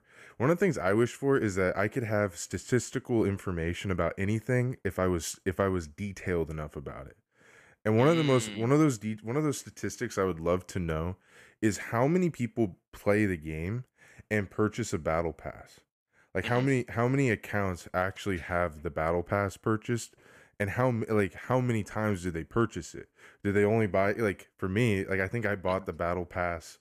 One of the things I wish for is that I could have statistical information about anything if I was if I was detailed enough about it. And one of the most one of those de- one of those statistics I would love to know is how many people play the game and purchase a battle pass. Like mm-hmm. how many how many accounts actually have the battle pass purchased and how like how many times do they purchase it? Do they only buy like for me, like I think I bought the battle pass